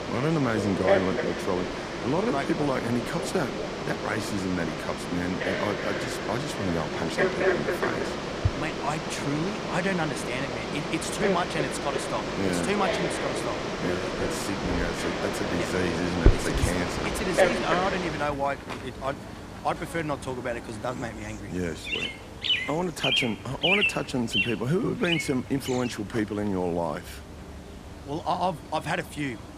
what an amazing guy, Latrell. L- L- a lot of people L- like, L- and he cops that that racism that he cops, man. I, I just, I just want to go and punch them people in the face. Mate, I truly, I don't understand it, man. It, it's too much, and it's got to stop. Yeah. It's too much, and it's got to stop. Yeah, that, that's sickening. That's a, that's a disease, yeah. isn't it? It's, it's a, a dis- cancer. It's a disease. I don't even know why. I, would prefer not talk about it because it does mm. make me angry. Yeah, sweet. I want to touch on. I want to touch on some people who have been some influential people in your life. Well, I have I've had a few,